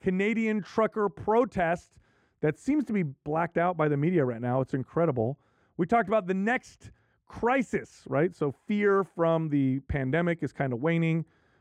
Canadian trucker protest that seems to be blacked out by the media right now. It's incredible. We talked about the next crisis, right? So, fear from the pandemic is kind of waning.